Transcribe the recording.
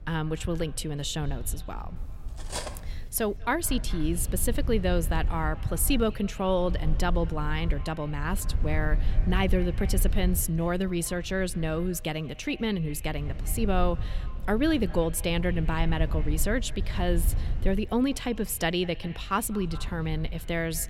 um, which we'll link to in the show notes as well. So, RCTs, specifically those that are placebo controlled and double blind or double masked, where neither the participants nor the researchers know who's getting the treatment and who's getting the placebo, are really the gold standard in biomedical research because they're the only type of study that can possibly determine if there's